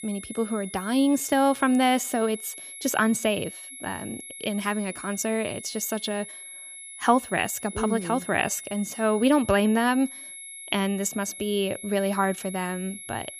many people who are dying still from this. So it's just unsafe um, in having a concert. It's just such a Health risk, a public mm. health risk. And so we don't blame them. And this must be really hard for them, but